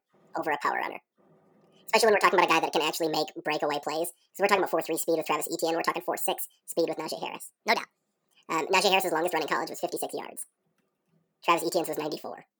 over a power runner, especially when we're talking about a guy that can actually make breakaway plays. Because so we're talking about four three speed with Travis Etienne, we're talking four six speed with Najee Harris, no doubt. Um, Najee Harris's longest run in college was fifty six yards. Travis Etienne's was ninety four.